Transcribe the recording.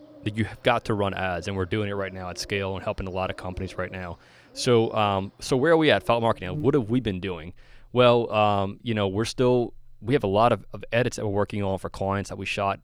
you've got to run ads and we're doing it right now at scale and helping a lot of companies right now so um so where are we at fault marketing what have we been doing well um you know we're still we have a lot of, of edits that we're working on for clients that we shot,